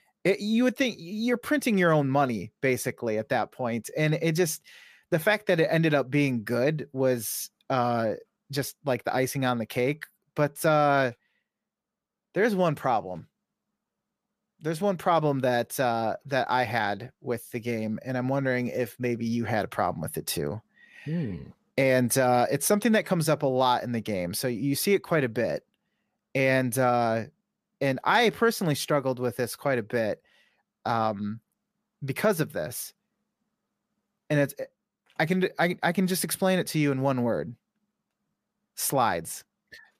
It, you would think you're printing your own money basically at that point, and it just the fact that it ended up being good was uh just like the icing on the cake. But uh, there's one problem, there's one problem that uh that I had with the game, and I'm wondering if maybe you had a problem with it too. Hmm. And uh, it's something that comes up a lot in the game, so you see it quite a bit, and uh. And I personally struggled with this quite a bit. Um, because of this. And it's I can I, I can just explain it to you in one word. Slides.